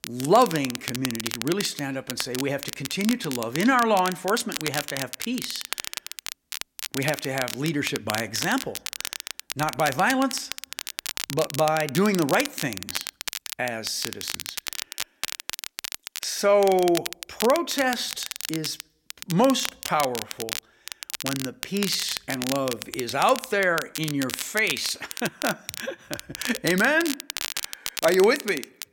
loving community to really stand up and say, we have to continue to love. In our law enforcement, we have to have peace, we have to have leadership by example. Not by violence, but by doing the right things as citizens. So, protest is most powerful when the peace and love is out there in your face. Amen? Are you with me?